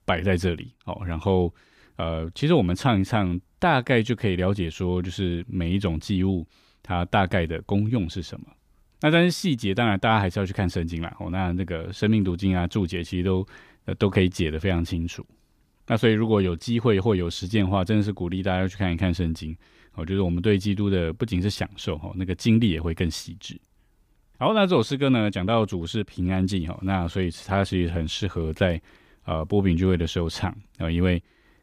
摆在这里好、哦，然后，呃，其实我们唱一唱，大概就可以了解说，就是每一种记物它大概的功用是什么。那但是细节，当然大家还是要去看圣经啦。哦，那那个生命读经啊注解，其实都呃都可以解得非常清楚。那所以，如果有机会或有实践话，真的是鼓励大家要去看一看圣经。我觉得我们对基督的不仅是享受哦，那个经历也会更细致。然后那这首诗歌呢，讲到主是平安祭哦，那所以它是很适合在呃波饼聚会的时候唱啊、呃，因为